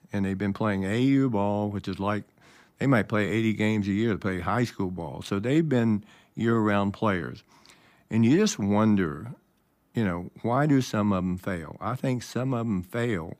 and they've been playing AU ball, which is like they might play 80 games a year to play high school ball. So they've been year round players. And you just wonder, you know, why do some of them fail? I think some of them fail